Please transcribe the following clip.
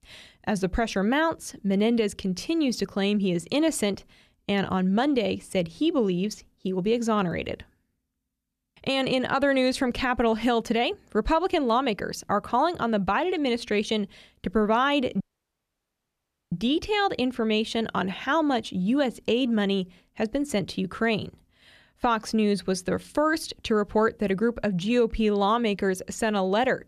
As the pressure mounts, Menendez continues to claim he is innocent and on Monday said he believes he will be exonerated. And in other news from Capitol Hill today, Republican lawmakers are calling on the Biden administration to provide detailed information on how much U.S. aid money has been sent to Ukraine. Fox News was the first to report that a group of GOP lawmakers sent a letter